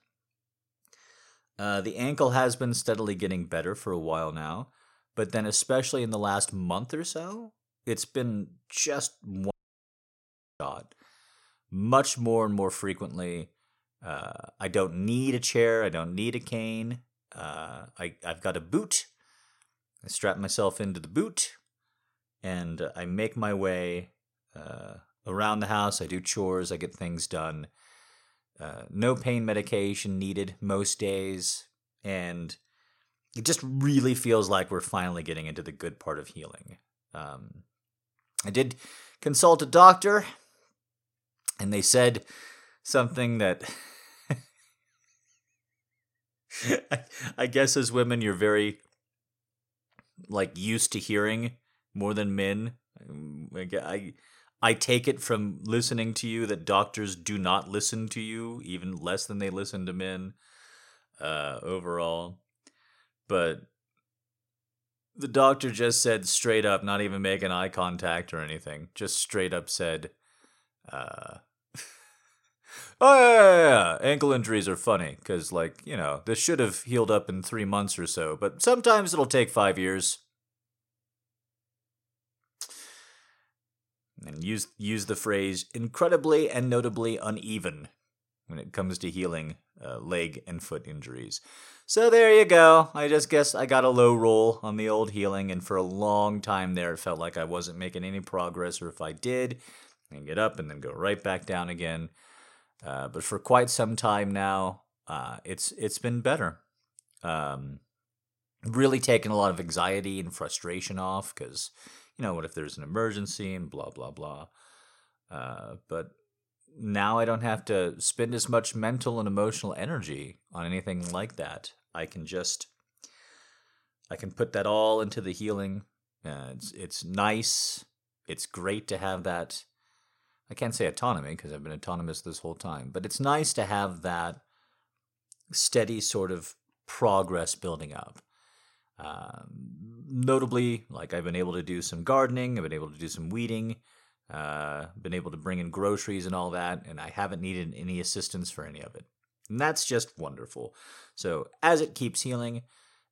the ankle has been steadily getting better for a while now, but then especially in the last month or so, it's been just wonderful shot. Much more and more frequently, uh, I don't need a chair, I don't need a cane, uh, I, I've got a boot. I strap myself into the boot and I make my way uh, around the house. I do chores. I get things done. Uh, no pain medication needed most days. And it just really feels like we're finally getting into the good part of healing. Um, I did consult a doctor and they said something that I, I guess as women, you're very. Like used to hearing more than men, I, I take it from listening to you that doctors do not listen to you even less than they listen to men, uh overall. But the doctor just said straight up, not even making eye contact or anything. Just straight up said, uh. Oh, yeah, yeah, yeah, ankle injuries are funny because, like, you know, this should have healed up in three months or so, but sometimes it'll take five years. And use use the phrase incredibly and notably uneven when it comes to healing uh, leg and foot injuries. So there you go. I just guess I got a low roll on the old healing, and for a long time there, it felt like I wasn't making any progress, or if I did, I'd get up and then go right back down again. Uh, but for quite some time now uh, it's it's been better um really taken a lot of anxiety and frustration off cuz you know what if there's an emergency and blah blah blah uh, but now i don't have to spend as much mental and emotional energy on anything like that i can just i can put that all into the healing uh, it's it's nice it's great to have that i can't say autonomy because i've been autonomous this whole time but it's nice to have that steady sort of progress building up uh, notably like i've been able to do some gardening i've been able to do some weeding uh, been able to bring in groceries and all that and i haven't needed any assistance for any of it and that's just wonderful so as it keeps healing